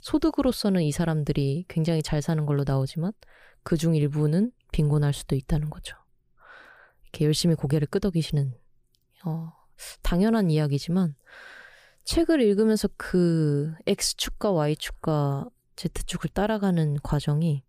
소득으로서는 이 사람들이 굉장히 잘 사는 걸로 나오지만, 그중 일부는 빈곤할 수도 있다는 거죠. 이렇게 열심히 고개를 끄덕이시는, 어, 당연한 이야기지만, 책을 읽으면서 그 X축과 Y축과 Z축을 따라가는 과정이,